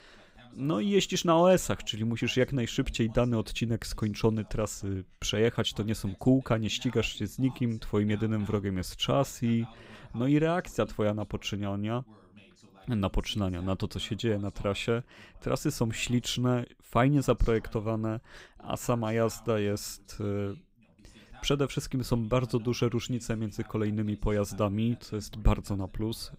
No, i jeździsz na os czyli musisz jak najszybciej dany odcinek skończony trasy przejechać. To nie są kółka, nie ścigasz się z nikim. Twoim jedynym wrogiem jest czas i no i reakcja twoja na, poczyniania, na poczynania, na to co się dzieje na trasie. Trasy są śliczne, fajnie zaprojektowane, a sama jazda jest yy, przede wszystkim są bardzo duże różnice między kolejnymi pojazdami, co jest bardzo na plus.